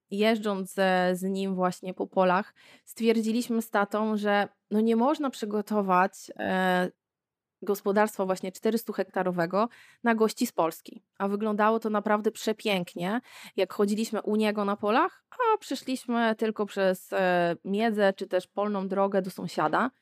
jeżdżąc z nim właśnie po polach, stwierdziliśmy z tatą, że no nie można przygotować gospodarstwa właśnie 400 hektarowego, na gości z Polski. A wyglądało to naprawdę przepięknie, jak chodziliśmy u niego na polach, a przyszliśmy tylko przez e, miedzę, czy też polną drogę do sąsiada.